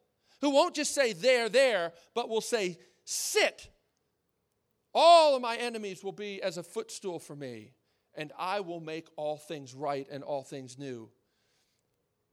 who won't just say, there, there, but will say, sit. All of my enemies will be as a footstool for me, and I will make all things right and all things new.